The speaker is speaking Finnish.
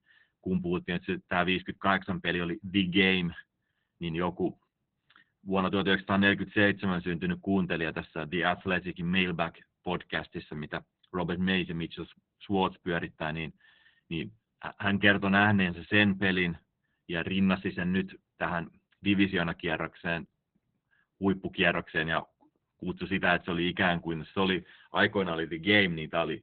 kun puhuttiin, että tämä 58-peli oli The Game, niin joku Vuonna 1947 syntynyt kuuntelija tässä The Athletic Mailbag-podcastissa, mitä Robert Mays ja Mitchell Schwartz pyörittää, niin, niin hän kertoi nähneensä sen pelin ja rinnasi sen nyt tähän divisionakierrakseen, huippukierrakseen ja kutsui sitä, että se oli ikään kuin, se oli aikoinaan oli The Game, niin tämä oli